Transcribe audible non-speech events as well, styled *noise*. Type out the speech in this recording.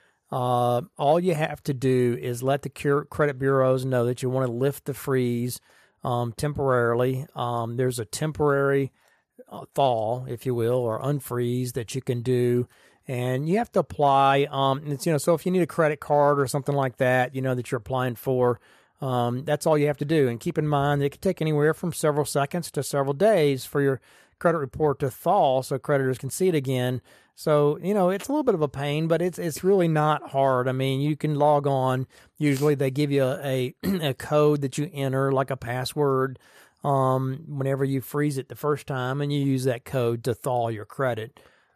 uh, all you have to do is let the credit bureaus know that you want to lift the freeze, um, temporarily. Um, there's a temporary uh, thaw, if you will, or unfreeze that you can do, and you have to apply. Um, and it's you know, so if you need a credit card or something like that, you know, that you're applying for. Um, that's all you have to do and keep in mind that it can take anywhere from several seconds to several days for your credit report to thaw so creditors can see it again so you know it's a little bit of a pain but it's, it's really not hard i mean you can log on usually they give you a, a, *clears throat* a code that you enter like a password um, whenever you freeze it the first time and you use that code to thaw your credit